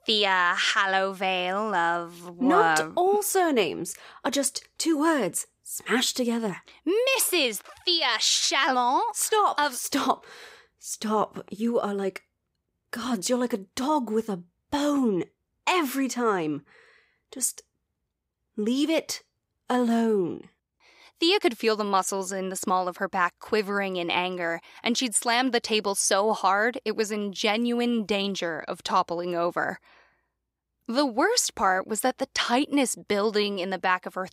Thea Hallowvale of. Uh, Not all surnames are just two words smashed together. Mrs. Thea Chalon? Stop. Of- stop. Stop. You are like. God, you're like a dog with a bone every time. Just leave it alone. Thea could feel the muscles in the small of her back quivering in anger, and she'd slammed the table so hard it was in genuine danger of toppling over. The worst part was that the tightness building in the back of her